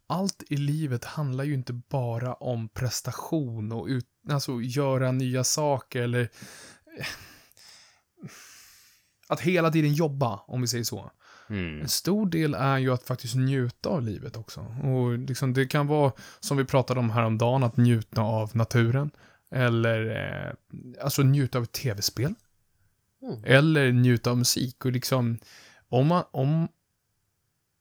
allt i livet handlar ju inte bara om prestation och ut, alltså, göra nya saker eller att hela tiden jobba, om vi säger så. Mm. En stor del är ju att faktiskt njuta av livet också. Och liksom det kan vara, som vi pratade om här dagen att njuta av naturen. Eller, eh, alltså njuta av ett tv-spel. Mm. Eller njuta av musik. Och liksom, om man, om,